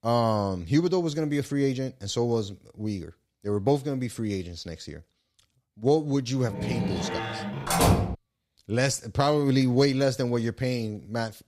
Um, Huberville was gonna be a free agent, and so was Uyghur. They were both gonna be free agents next year. What would you have paid those guys? Less probably way less than what you're paying Matt,